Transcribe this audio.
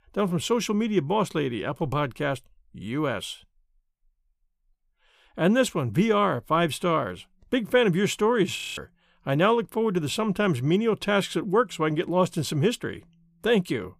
Down from Social Media Boss Lady, Apple Podcast, US. And this one, VR, five stars. Big fan of your stories, sir. I now look forward to the sometimes menial tasks at work so I can get lost in some history. Thank you.